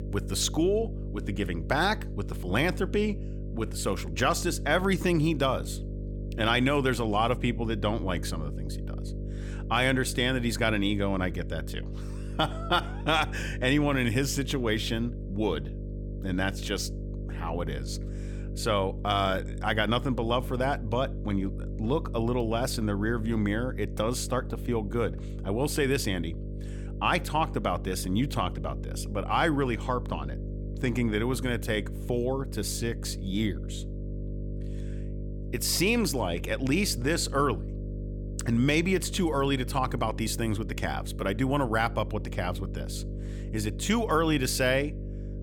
with the school, with the giving back, with the philanthropy, with the social justice, everything he does. And I know there's a lot of people that don't like some of the things he does. I understand that he's got an ego, and I get that too. Anyone in his situation would. And that's just how it is. So uh, I got nothing but love for that. But when you look a little less in the rearview mirror, it does start to feel good. I will say this, Andy I talked about this, and you talked about this, but I really harped on it, thinking that it was going to take four to six years. It seems like at least this early, and maybe it's too early to talk about these things with the Cavs, but I do want to wrap up with the Cavs with this. Is it too early to say